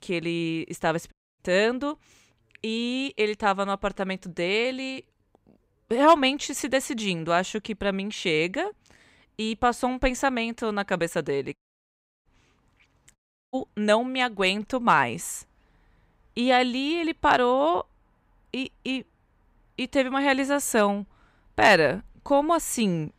que ele estava experimentando e ele estava no apartamento dele realmente se decidindo acho que para mim chega e passou um pensamento na cabeça dele não me aguento mais e ali ele parou e e, e teve uma realização pera como assim